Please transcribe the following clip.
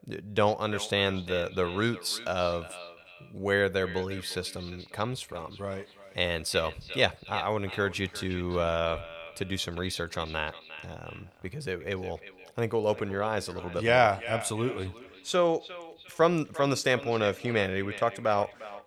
don't understand the, the roots of where their belief system comes from right and so yeah I, I would encourage you to uh, to do some research on that um, because it, it will I think it will open your eyes a little bit yeah more. absolutely so from from the standpoint of humanity we have talked about